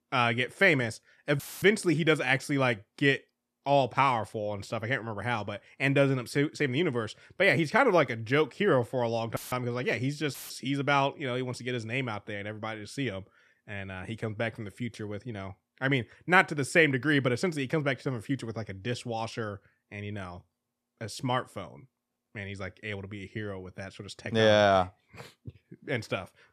uh, get famous. Eventually, he does actually like get all-powerful and stuff i can't remember how but and doesn't save the universe but yeah he's kind of like a joke hero for a long time because like yeah he's just he's about you know he wants to get his name out there and everybody to see him and uh he comes back from the future with you know i mean not to the same degree but essentially he comes back to the future with like a dishwasher and you know a smartphone and he's like able to be a hero with that sort of tech yeah and stuff